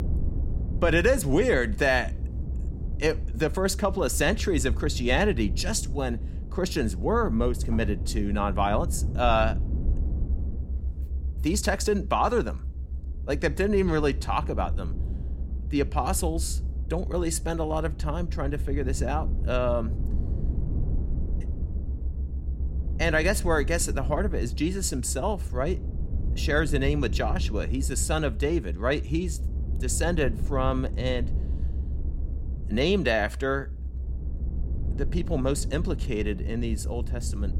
but it is weird that it, the first couple of centuries of Christianity, just when Christians were most committed to nonviolence, uh, these texts didn't bother them. Like, they didn't even really talk about them. The apostles don't really spend a lot of time trying to figure this out. Um, and i guess where i guess at the heart of it is jesus himself right shares a name with joshua he's the son of david right he's descended from and named after the people most implicated in these old testament